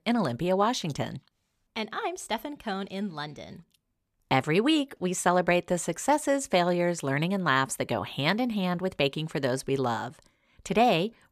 in Olympia, Washington. And I'm Stefan Cohn in London. Every week, we celebrate the successes, failures, learning, and laughs that go hand in hand with baking for those we love. Today,